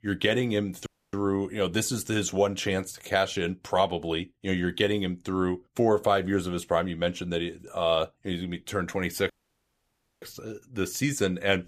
You're getting him through, you know, this is his one chance to cash in, probably. You know, you're getting him through four or five years of his prime. You mentioned that he uh he's gonna be turned 26 this season, and